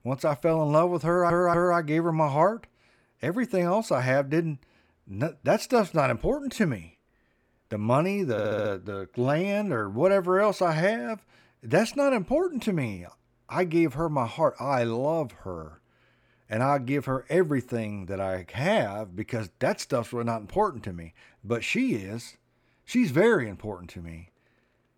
once i fell in love with her, i gave her my heart. everything else i have didn't. that stuff's not important to me. the money, the, the land, or whatever else i have. That's not important to me. I gave her my heart. I love her. And I give her everything that I have because that stuff's really not important to me. But she is. She's very important to me.